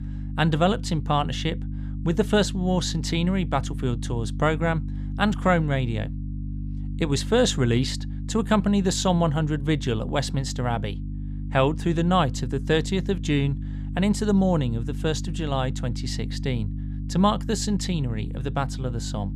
and developed in partnership with the First World War Centenary Battlefield Tours programme and Chrome Radio. It was first released to accompany the Somme 100 vigil at Westminster Abbey held through the night of the 30th of June and into the morning of the 1st of July 2016 to mark the centenary of the Battle of the Somme.